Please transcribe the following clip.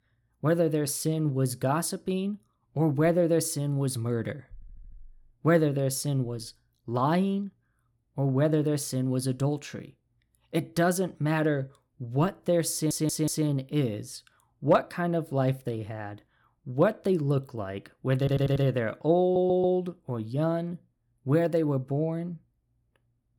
whether their sin was gossiping or whether their sin was murder, whether their sin was lying or whether their sin was adultery. It doesn't matter what their sin is, what kind of life they had, what they look like, whether they're old or young, where they were born.